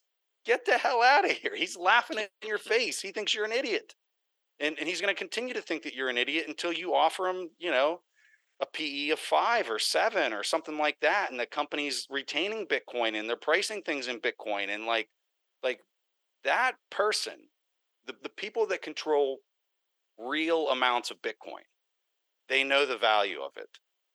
get the hell out of here he's laughing in your face he thinks you're an idiot and, and he's going to continue to think that you're an idiot until you offer him you know a pe of five or seven or something like that and the company's retaining bitcoin and they're pricing things in bitcoin and like like that person the, the people that control real amounts of bitcoin they know the value of it